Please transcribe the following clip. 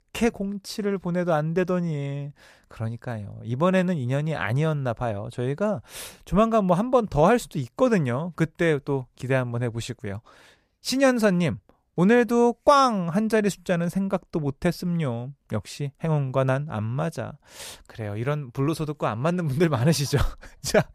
이렇게 07을 보내도 안되더니 그러니까요 이번에는 인연이 아니었나 봐요 저희가 조만간 뭐한번더할 수도 있거든요 그때 또 기대 한번 해보시고요 신현서님 오늘도 꽝 한자리 숫자는 생각도 못했음요 역시 행운과 난안 맞아 그래요 이런 불로소득과 안 맞는 분들 많으시죠 자,